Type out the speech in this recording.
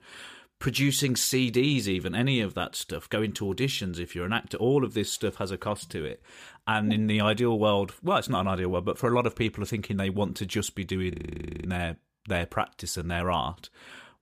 producing c d s even any of that stuff going to auditions if you 're an actor, all of this stuff has a cost to it, and yeah. in the ideal world well it 's not an ideal world, but for a lot of people are thinking they want to just be doing their their practice and their art